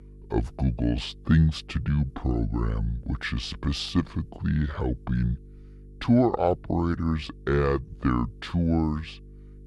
of Google's things to do program, which is specifically helping tour operators add their tours